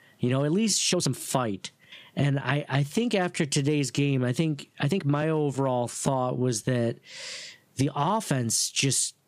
You know, at least show some fight. And I, I think after today's game, I think I think my overall thought was that the offense just